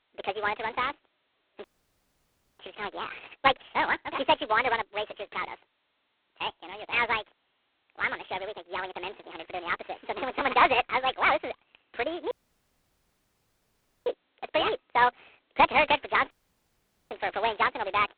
because you wanted to run fast? And she was kind of like, yeah. like, Oh, wow. Well, okay. She said she wanted to run a race that she was proud of. Hey, can't argue with that. And I was like, well, I'm on the show every week, like yelling at the men's 1500 for doing the opposite. so then when someone does it, I was like, wow, this is pretty neat. It's pretty yeah. neat. So credit to her, credit for Johnson for for winning. Johnson will be back